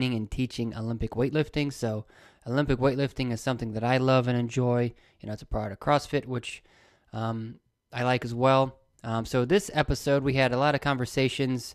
and Teaching Olympic Weightlifting. So, Olympic Weightlifting is something that I love and enjoy. You know, it's a part of CrossFit, which um, I like as well. Um, so, this episode, we had a lot of conversations,